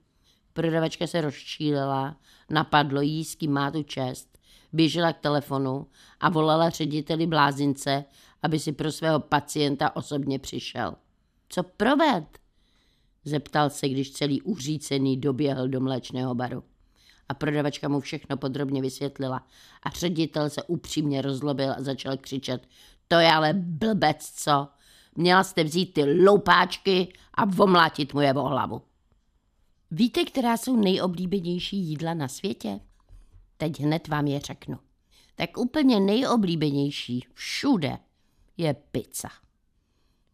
Prodavačka se rozšílela, napadlo jí, má tu čest, běžela k telefonu a volala řediteli blázince, aby si pro svého pacienta osobně přišel. Co proved? Zeptal se, když celý uřícený doběhl do mléčného baru a prodavačka mu všechno podrobně vysvětlila. A ředitel se upřímně rozlobil a začal křičet, to je ale blbec, co? Měla jste vzít ty loupáčky a vomlátit mu je hlavu. Víte, která jsou nejoblíbenější jídla na světě? Teď hned vám je řeknu. Tak úplně nejoblíbenější všude je pizza.